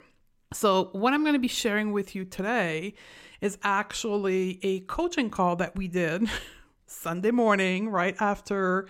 So, what I'm going to be sharing with you today is actually a coaching call that we did Sunday morning, right after,